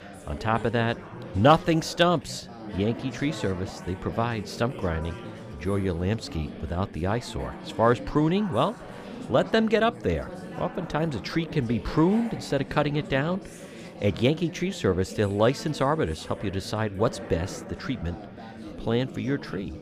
On top of that, nothing stumps yankee tree service they provide stump grinding enjoy your landscape without the eyesore as far as pruning well let them get up there oftentimes a tree can be pruned instead of cutting it down at yankee tree service their licensed arbiters help you decide what's best the treatment plan for your tree